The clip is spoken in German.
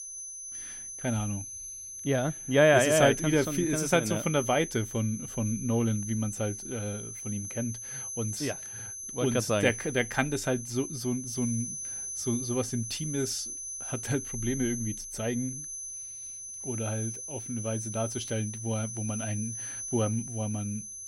keine Ahnung ja ja ja, ja, ist ja halt schon, viel es sein, ist halt ja. so von der Weite von, von Nolan wie man es halt äh, von ihm kennt und ja, und, und sagen. Der, der kann das halt so so so so, so, so was im Team Intimes hat halt Probleme irgendwie zu zeigen oder halt auf eine Weise darzustellen wo wo man einen, wo wo man